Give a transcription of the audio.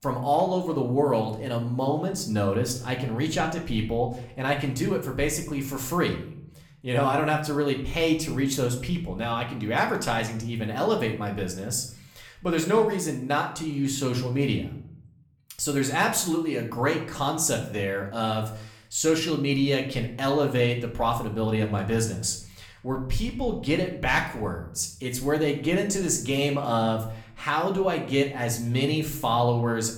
From all over the world in a moment's notice, I can reach out to people and I can do it for basically for free. You know, I don't have to really pay to reach those people. Now I can do advertising to even elevate my business, but there's no reason not to use social media. So there's absolutely a great concept there of social media can elevate the profitability of my business. Where people get it backwards. It's where they get into this game of how do I get as many followers